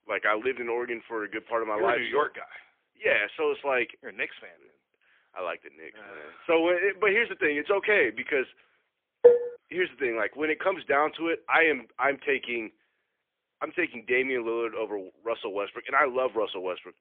Like I lived in Oregon for a good part of my you're life. A New York but, guy. Yeah, so it's like you're a Knicks fan, man. I like the Knicks, uh, man. So, it, but here's the thing. the thing: it's okay because here's the thing. Like when it comes down to it, I am I'm taking I'm taking Damian Lillard over Russell Westbrook, and I love Russell Westbrook,